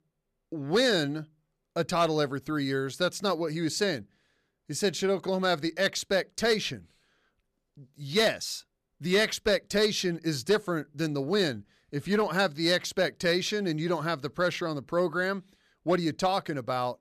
win a title every three years. That's not what he was saying. He said, should Oklahoma have the expectation? Yes. The expectation is different than the win. If you don't have the expectation and you don't have the pressure on the program, what are you talking about?